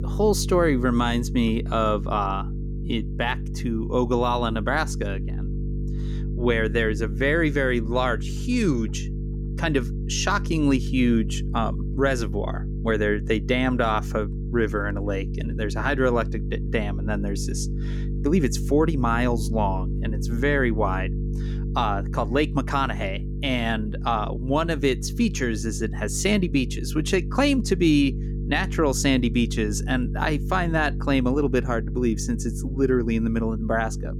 whole story reminds me of uh, it back to Ogallala, Nebraska again, where there's a very, very large, huge, kind of shockingly huge um, reservoir where they they dammed off a river and a lake. And there's a hydroelectric dam. And then there's this, I believe it's 40 miles long and it's very wide, uh, called Lake McConaughey and uh, one of its features is it has sandy beaches which they claim to be natural sandy beaches and i find that claim a little bit hard to believe since it's literally in the middle of nebraska